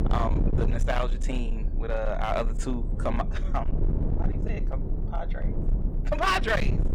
Um, the Nostalgia team with uh, our other two. Com- um, why do you say it? Compadres?